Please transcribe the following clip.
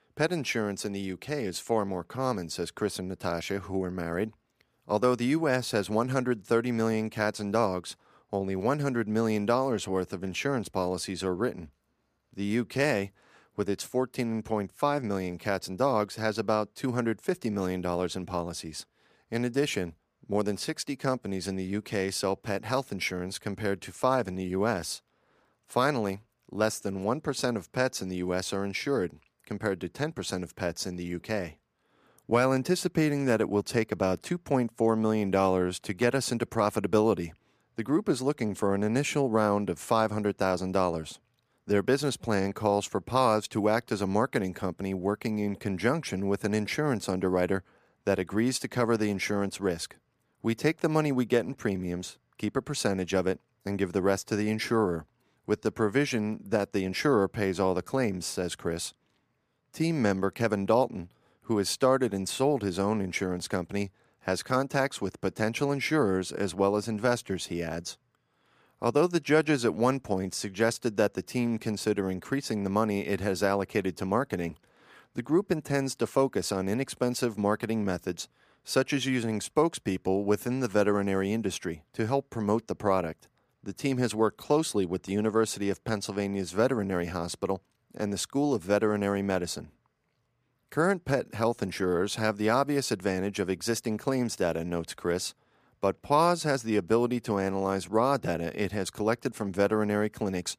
Pet insurance in the UK is far more common, says Chris and Natasha, who are married. Although the US has 130 million cats and dogs, only $100 million worth of insurance policies are written. The UK, with its 14.5 million cats and dogs, has about $250 million in policies. In addition, more than 60 companies in the UK sell pet health insurance compared to 5 in the US. Finally, less than 1% of pets in the US are insured. Compared to 10% of pets in the UK. While anticipating that it will take about $2.4 million to get us into profitability, the group is looking for an initial round of $500,000. Their business plan calls for PAWS to act as a marketing company working in conjunction with an insurance underwriter that agrees to cover the insurance risk. We take the money we get in premiums, keep a percentage of it, and give the rest to the insurer, with the provision that the insurer pays all the claims, says Chris. Team member Kevin Dalton, who has started and sold his own insurance company, has contacts with potential insurers as well as investors, he adds. Although the judges at one point suggested that the team consider increasing the money it has allocated to marketing, the group intends to focus on inexpensive marketing methods, such as using spokespeople within the veterinary industry to help promote the product. The team has worked closely with the University of Pennsylvania's Veterinary Hospital. And the School of Veterinary Medicine. Current pet health insurers have the obvious advantage of existing claims data, notes Chris, but PAWS has the ability to analyze raw data it has collected from veterinary clinics,